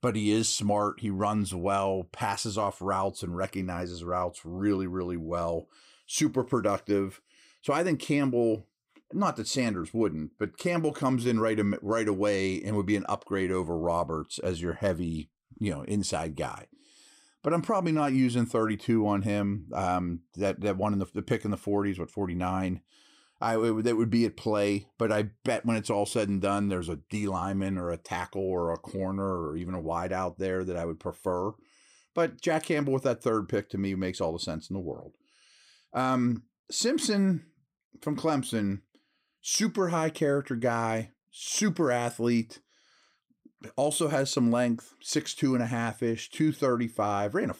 but he is smart, he runs well, passes off routes and recognizes routes really, really well. super productive. so i think campbell, not that sanders wouldn't, but campbell comes in right, right away and would be an upgrade over roberts as your heavy, you know, inside guy. But I'm probably not using 32 on him. Um, that, that one in the, the pick in the 40s, what, 49? That would, would be at play, but I bet when it's all said and done, there's a D lineman or a tackle or a corner or even a wide out there that I would prefer. But Jack Campbell with that third pick to me makes all the sense in the world. Um, Simpson from Clemson, super high character guy, super athlete. Also has some length, 6'2 and a ish, 235, ran a